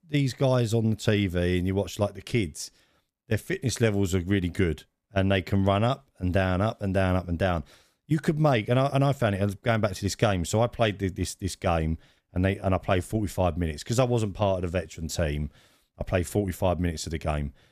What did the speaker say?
these guys on the TV and you watch like the kids. their fitness levels are really good, and they can run up and down up and down, up and down. You could make, and I, and I found it going back to this game, so I played the, this this game and, they, and I played 45 minutes because I wasn't part of the veteran team. I played 45 minutes of the game.